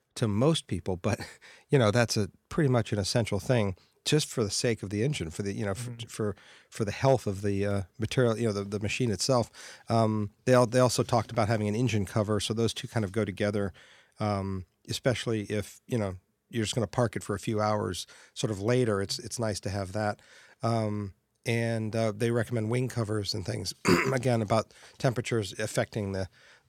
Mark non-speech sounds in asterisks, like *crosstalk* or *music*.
to most people, but you know, that's a pretty much an essential thing. Just for the sake of the engine, for the you know for mm-hmm. for, for the health of the uh, material, you know the, the machine itself. Um, they all, they also talked about having an engine cover, so those two kind of go together. Um, especially if you know you're just going to park it for a few hours. Sort of later, it's it's nice to have that. Um, and uh, they recommend wing covers and things. *clears throat* Again, about temperatures affecting the